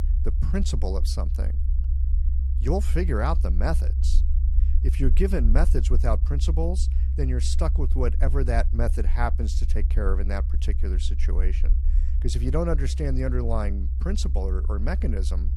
the principle of something, you'll figure out the methods. If you're given methods without principles, then you're stuck with whatever that method happens to take care of in that particular situation. Because if you don't understand the underlying principle or, or mechanism,